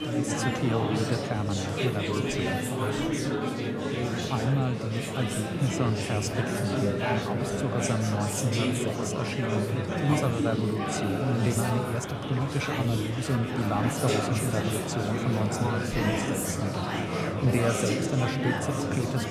zur Theorie der permanenten Revolution vereint. Einmal die Ergebnisse und Perspektiven, ein Auszug aus seinem 1906 erschienenen Buch Unsere Revolution, in dem er eine erste politische Analyse und Bilanz der russischen Revolution von 1905-6 unternimmt, in der er selbst an der Spitze des